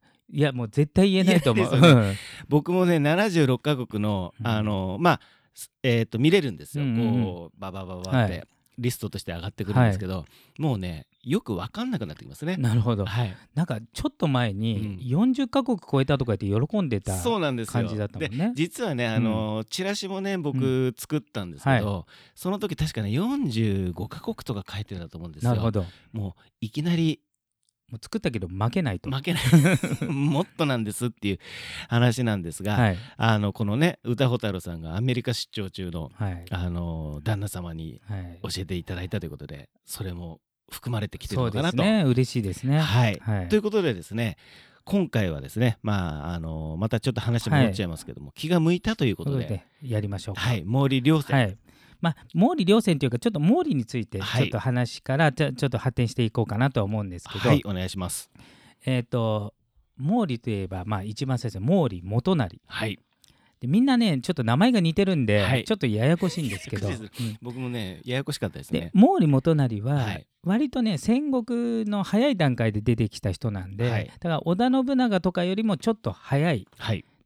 いやもう絶対言えないと思う、ね、僕もね76か国の,あのまあ、えー、と見れるんですよこう、うんうん、バ,ババババって。はいリストとして上がってくるんですけど、はい、もうねよくわかんなくなってきますねなるほど、はい、なんかちょっと前に40カ国超えたとか言って喜んでた感じだったもんねんでで実はねあのチラシもね僕作ったんですけど、うんうんはい、その時確かね45カ国とか書いてたと思うんですよなるほどもういきなり作ったけど負けないと負けないもっとなんですっていう話なんですが、はい、あのこのね歌穂太郎さんがアメリカ出張中の,、はい、あの旦那様に教えていただいたということで、はい、それも含まれてきてるのかなと。ね、嬉しいですね、はいはい、ということでですね今回はですね、まあ、あのまたちょっと話戻っちゃいますけども、はい、気が向いたとい,と,ということでやりましょうか、はい。森まあ、毛利両線というか、ちょっと毛利についてちょっと話から、はい、ち,ょちょっと発展していこうかなと思うんですけど、はいお願いします、えー、と毛利といえば、まあ、一番先生、毛利元就、はい、みんなね、ちょっと名前が似てるんで、はい、ちょっとややこしいんですけど、僕もねねややこしかったです、ね、で毛利元就は、はい、割とね戦国の早い段階で出てきた人なんで、はい、だから織田信長とかよりもちょっと早い。はい